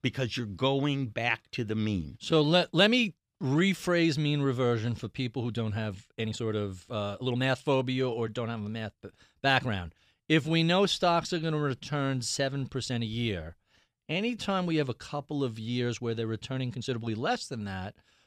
Because you're going back to the mean. So let, let me rephrase mean reversion for people who don't have any sort of a uh, little math phobia or don't have a math background. If we know stocks are going to return 7% a year, anytime we have a couple of years where they're returning considerably less than that,